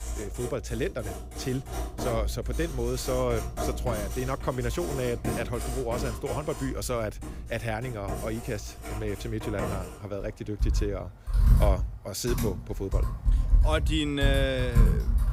øh, fodboldtalenterne til. Så, så, på den måde, så, så tror jeg, at det er nok kombinationen af, at, at Holstebro også er en stor håndboldby, og så at, at Herning og, og Ikast med FC Midtjylland har, har været rigtig dygtige til at, og, og sidde på, på fodbolden. Og din